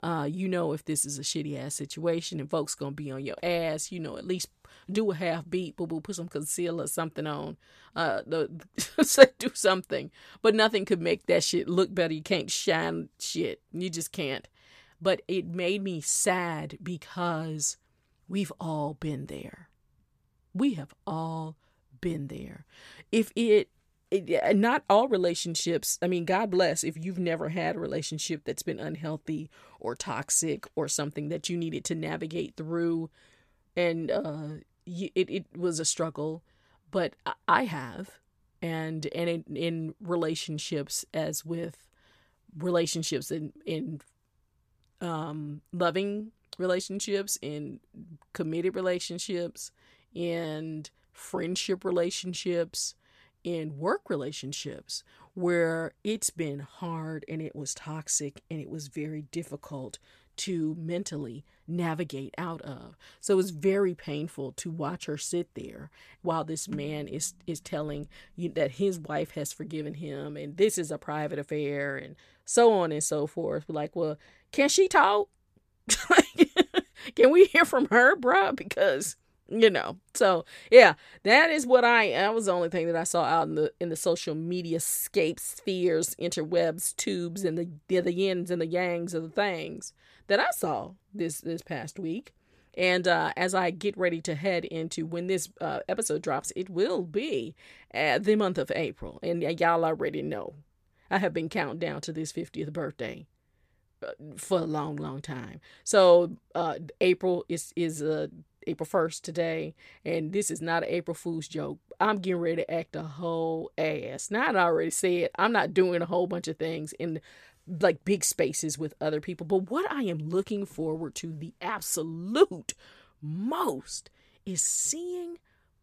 uh, you know if this is a shitty ass situation and folks gonna be on your ass you know at least do a half beat boo-boo put some concealer something on Uh, the do something but nothing could make that shit look better you can't shine shit you just can't but it made me sad because We've all been there. We have all been there. If it, it, not all relationships. I mean, God bless. If you've never had a relationship that's been unhealthy or toxic or something that you needed to navigate through, and uh, it it was a struggle, but I have, and and in, in relationships as with relationships in in um, loving relationships and committed relationships and friendship relationships and work relationships where it's been hard and it was toxic and it was very difficult to mentally navigate out of. So it was very painful to watch her sit there while this man is, is telling you that his wife has forgiven him and this is a private affair and so on and so forth. But like, well, can she talk? can we hear from her bro because you know so yeah that is what i that was the only thing that i saw out in the in the social media scape spheres interwebs tubes and the the, the yens and the yangs of the things that i saw this this past week and uh as i get ready to head into when this uh episode drops it will be at the month of april and y'all already know i have been counting down to this fiftieth birthday for a long, long time. So uh, April is is uh, April first today, and this is not an April Fool's joke. I'm getting ready to act a whole ass. Now I already said I'm not doing a whole bunch of things in like big spaces with other people. But what I am looking forward to the absolute most is seeing